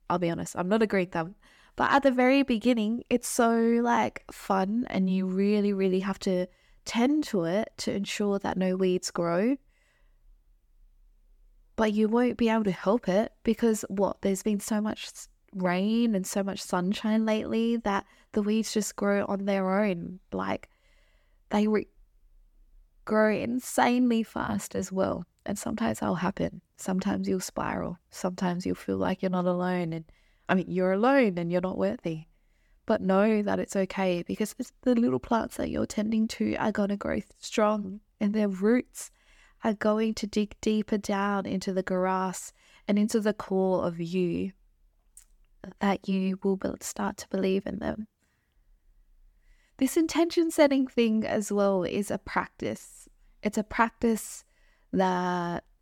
I'll be honest, I'm not a green thumb. But at the very beginning, it's so like fun and you really, really have to tend to it to ensure that no weeds grow. But you won't be able to help it because what? There's been so much Rain and so much sunshine lately that the weeds just grow on their own, like they re- grow insanely fast as well. And sometimes that'll happen. Sometimes you'll spiral. Sometimes you'll feel like you're not alone. And I mean, you're alone and you're not worthy. But know that it's okay because it's the little plants that you're tending to are going to grow strong and their roots are going to dig deeper down into the grass and into the core of you that you will start to believe in them this intention setting thing as well is a practice it's a practice that